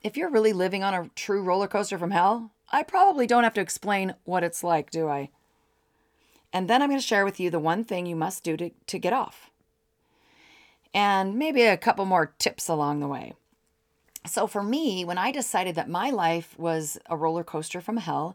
if you're really living on a true roller coaster from hell i probably don't have to explain what it's like do i and then i'm going to share with you the one thing you must do to, to get off and maybe a couple more tips along the way so for me when i decided that my life was a roller coaster from hell